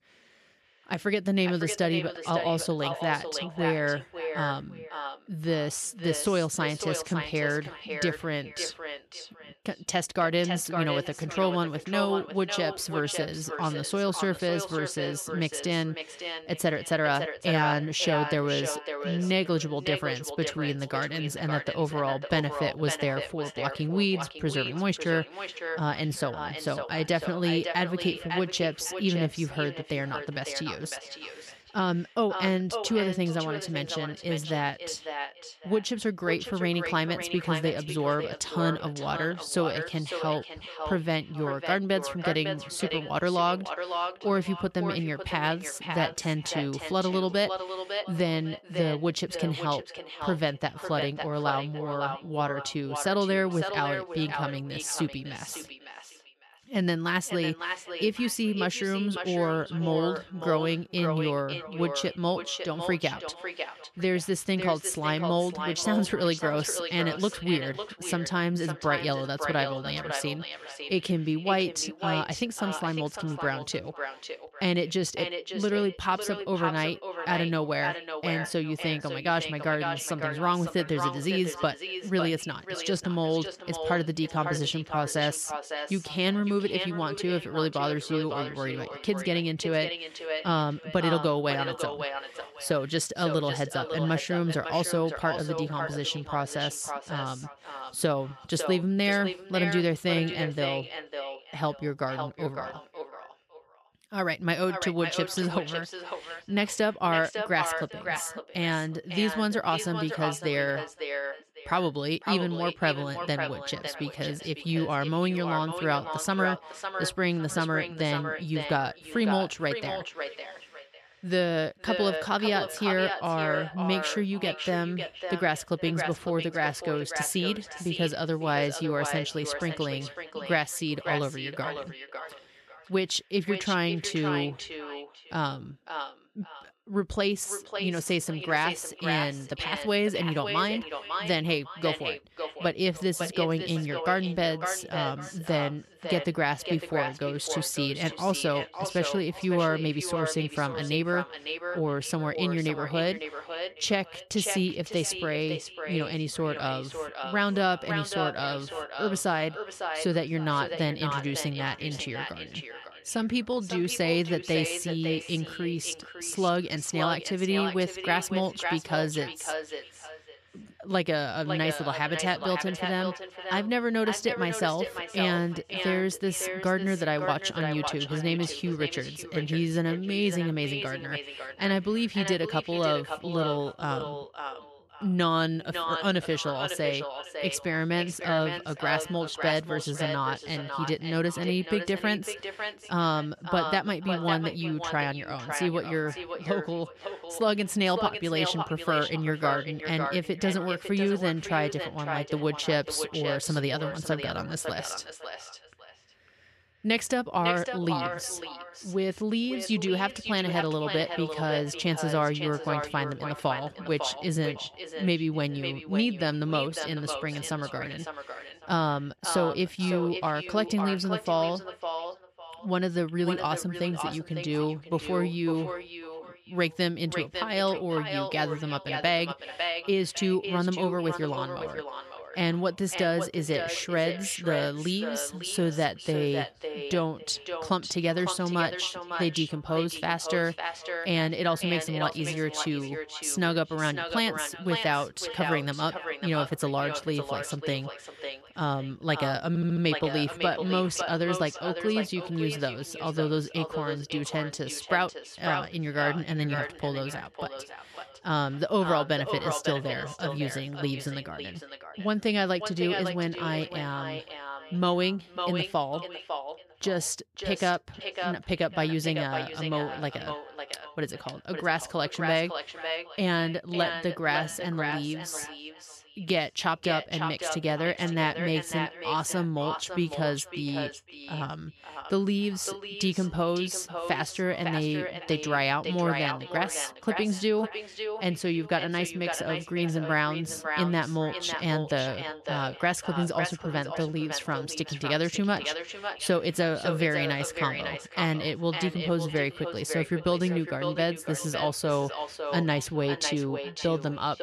I forget the name of the study, but I'll also link that where um, this this soil scientist compared different test gardens, you know, with a control one with no wood chips versus on the soil surface versus mixed in, et cetera, et cetera, and showed there was. Negligible difference between the gardens, and that the overall benefit was there for blocking weeds, preserving moisture, uh, and so on. So, I definitely advocate for wood chips, even if you've heard that they are not the best to use. Um, oh, and two other things I wanted to mention is that wood chips are great for rainy climates because they absorb a ton of water. So, it can help prevent your garden beds from getting super waterlogged, or if you put them in your paths that tend to flood a little bit then the wood chips can help prevent that flooding or allow more water to settle there without it becoming this soupy mess and then lastly if you see mushrooms or mold growing in your wood chip mulch don't freak out there's this thing called slime mold which sounds really gross and it looks weird sometimes it's bright yellow that's what i've only ever seen it can be white uh, i think some slime molds can be brown too and it just it literally pops up overnight out of nowhere and so you think oh my gosh my garden something's wrong with it there's a disease but really it's not it's just a mold it's part of the decomposition process you can remove it if you want to if it really bothers you or you're worried about your kids getting into it um, but it'll go away on its own so just a little heads up and mushrooms are also part of the decomposition process um, so just leave them there let them do their thing and they'll help your garden overall all right, my ode to wood chips is over. Next up are grass clippings. And these ones are awesome because they're probably even more prevalent than wood chips. Because if you are mowing your lawn throughout the summer, the spring, the summer, then you've got free mulch right there. The couple of caveats here are make sure you get them, the grass clippings, before the grass goes to seed, because otherwise you are essentially sprinkling grass seed all over your garden. Which, if you're trying to um, replace, you know, say some grass in the pathways, and you don't mind, then hey, go for it. But if this is going in your garden beds, um, then get the grass before it goes to seed. And also, especially if you are maybe sourcing from a neighbor or somewhere in your neighborhood, check to see if they spray, you know, any sort of Roundup, any sort of herbicide, so that you're not then introducing that into your garden. Some people do say that they see increased slug and snail activity with grass mulch because it's like a, a nice little habitat built in for them. I've never noticed it myself, and there's this gardener that I watch on YouTube. His name is Hugh Richards, and he's an amazing, amazing gardener. And I believe he did a couple of little um, non or unofficial, I'll say experiments of a grass mulch bed versus a knot, and he didn't notice any big difference. Um, but that might be one that you try on your own. See what your local slug and snail population prefer in your garden. And if it doesn't work for you, then try a different one like the wood chips or some of the other ones I've got on this list. Next up are leaves. With leaves, you do have to plan ahead a little bit because chances are you're going to find them in the fall, which isn't maybe when you need them the most in the spring and summer garden. Um, so if you are collecting leaves in the fall, One of the really awesome things that you can do before you rake them into a pile or you gather them up in a bag is to run them over with your lawnmower. And what this does is it shreds the leaves so that they don't clump together so much, they decompose faster, and it also makes them a lot easier to snug up around your plants without covering them up. You know, if it's a large leaf like something. Um, like a, a maple leaf, but most others, like oak leaves, you can use those. Although those acorns do tend to sprout uh, in your garden, and then you have to pull those out. But um, the overall benefit is still there of using leaves in the garden. One thing I like to do is when I am mowing in the fall, just pick up, pick up by using a, a mo like a what is it called a grass collection bag, and let the grass and the leaves. Get chopped up and mixed together, and that makes an awesome mulch because the um, the leaves decompose faster and they they dry out more than the grass clippings do. And so you've got a nice mix of greens and browns in that mulch, and the uh, grass clippings also prevent the leaves from sticking together too much. So it's a, a very nice combo and it will decompose very quickly. So if you're building new garden beds, this is also a nice way to build them up,